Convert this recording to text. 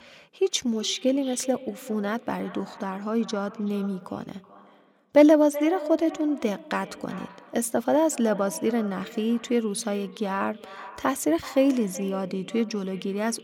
هیچ مشکلی مثل عفونت برای دخترها ایجاد نمی کنه. به لباسدیر خودتون دقت کنید. استفاده از لباسدیر نخی توی روزهای گرم تاثیر خیلی زیادی توی جلوگیری از